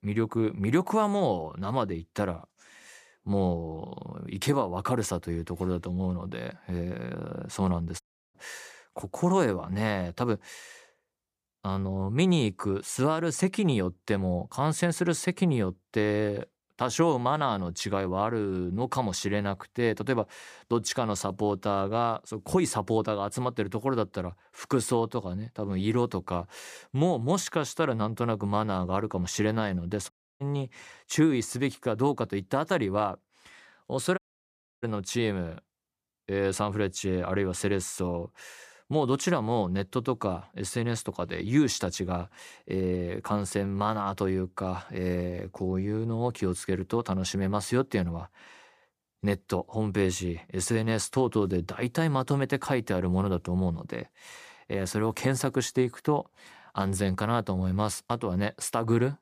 魅力魅力はもう生で言ったらもう行けば分かるさというところだと思うのでそうなんです心得はね多分あの見に行く座る席によっても観戦する席によって多少マナーの違いはあるのかもしれなくて、例えばどっちかのサポーターが、濃いサポーターが集まってるところだったら、服装とかね、多分色とか、もうもしかしたらなんとなくマナーがあるかもしれないので、そ辺に注意すべきかどうかといったあたりは、おそられのチーム、サンフレッチェ、あるいはセレッソ、もうどちらもネットとか SNS とかで有志たちが、えー、感染マナーというか、えー、こういうのを気をつけると楽しめますよっていうのは、ネット、ホームページ、SNS 等々で大体まとめて書いてあるものだと思うので、えー、それを検索していくと安全かなと思います。あとはね、スタグル